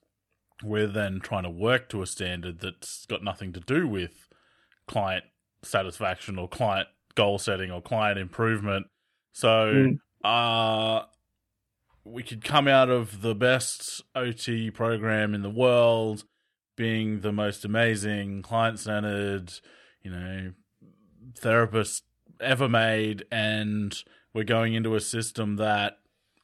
we're then trying to work to a standard that's got nothing to do with client satisfaction or client goal setting or client improvement. So mm. uh we could come out of the best OT program in the world being the most amazing client centered, you know therapist ever made, and we're going into a system that